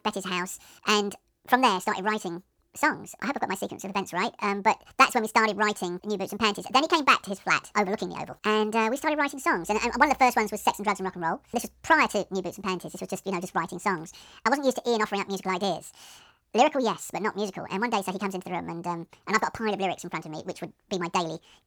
Betty's house. And from there, started writing songs. I hope I've got my sequence of events right. Um, but that's when we started writing New Boots and Panties. Then he came back to his flat overlooking the Oval, and uh, we started writing songs. And, and one of the first ones was Sex and Drugs and Rock and Roll. This was prior to New Boots and Panties. This was just, you know, just writing songs. I wasn't used to Ian offering up musical ideas. Lyrical, yes, but not musical. And one day, so he comes into the room, and um, and I've got a pile of lyrics in front of me, which would be my daily,